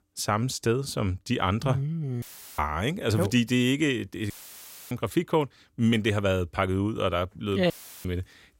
samme sted, som de andre mm-hmm. var, ikke? Altså, jo. fordi det er ikke, det samme grafikkort, men det har været pakket ud, og der er blevet gjort noget ja. med det.